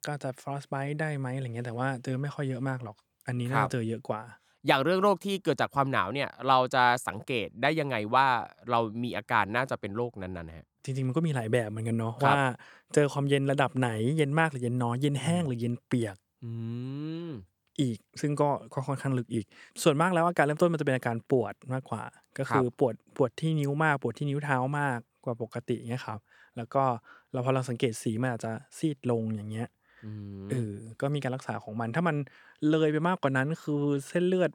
ก็จะฟรอสไบได้ไหมอะไรเงี้ยแต่ว่าเจอไม่ค่อยเยอะมากหรอกอันนี้น่าจะเจอเยอะกว่าอย่างเรื่องโรคที่เกิดจากความหนาวเนี่ยเราจะสังเกตได้ยังไงว่าเรามีอาการน่าจะเป็นโรคนันนๆฮะจริงๆมันก็มีหลายแบบเหมือนกันเนาะว่าเจอความเย็นระดับไหนเย็นมากหรือเย็นน้อยเย็นแห้งหรือเย็นเปียกอีกซึ่งก็ค่อนข้างลึกอีกส่วนมากแล้วอาการเริ่มต้นมันจะเป็นอาการปวดมากกว่าก็คือปวดปวดที่นิ้วมากปวดที่นิ้วเท้ามากกว่าปกติเงี้ยครับแล้วก็เราพอเราสังเกตสีมันอาจจะซีดลงอย่างเงี้ย อือก็มีการรักษาของมันถ้ามันเลยไปมากกว่านั้นคือเส้นเลือด